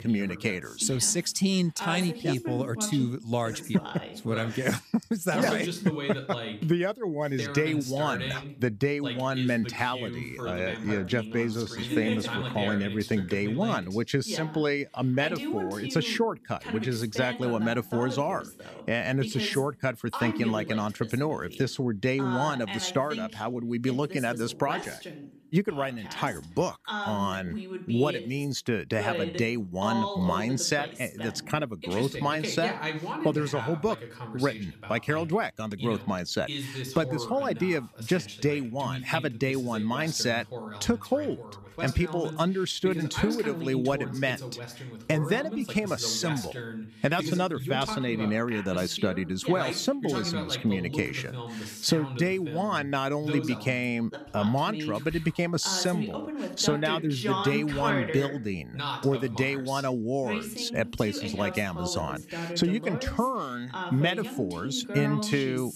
So sixteen tiny people are two large people. That's what I'm getting. Is that right? The other one is day one, the day one mentality. Uh, you know, Jeff Bezos is famous for calling everything day one, which is simply a metaphor. It's a shortcut, which is exactly what metaphors are. And it's a shortcut for thinking like an entrepreneur. If this were day one of the startup, how would we be looking at this project? You could write an entire book on what it means to, to have a day one mindset that's kind of a growth mindset. Well, there's a whole book. Written by Carol Dweck on the growth mindset. But this whole idea of just day one, have a day one mindset, took hold and people understood intuitively what it meant. And then it became a symbol. And that's another fascinating area that I studied as well. Symbolism is communication. So day one not only became a mantra, but it became a symbol. So now there's the day one building. Or the day one awards at places like Amazon, so you can turn metaphors into